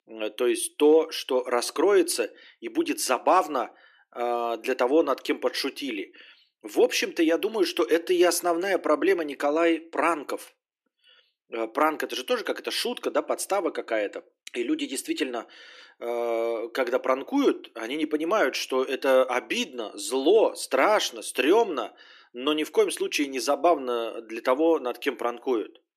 То есть то, что раскроется и будет забавно для того, над кем подшутили. В общем-то, я думаю, что это и основная проблема Николай Пранков. Пранк это же тоже как то шутка, да, подстава какая-то. И люди действительно, когда пранкуют, они не понимают, что это обидно, зло, страшно, стрёмно, но ни в коем случае не забавно для того, над кем пранкуют.